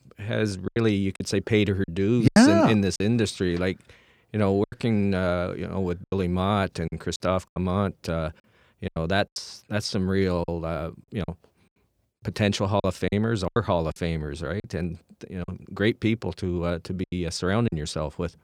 has really, you could say, paid her dues. Yeah. In, in this industry, like, you know, working, uh, you know, with Billy Mott and Christophe Clamont, uh, you know, that's that's some real, uh, you know, potential Hall of Famers or Hall of Famers, right? And you know, great people to uh, to be uh, surrounding yourself with.